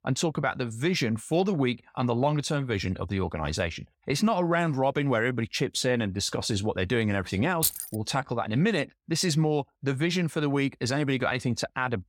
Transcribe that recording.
and talk about the vision for the week and the longer term vision of the organization. It's not a round robin where everybody chips in and discusses what they're doing and everything else. We'll tackle that in a minute. This is more the vision for the week. Has anybody got anything to add